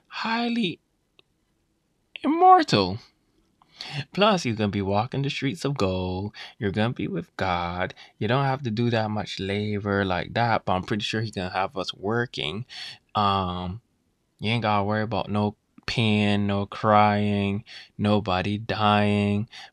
highly immortal plus you're gonna be walking the streets of gold you're gonna be with god you don't have to do that much labor like that but i'm pretty sure he's gonna have us working um you ain't gotta worry about no pain no crying nobody dying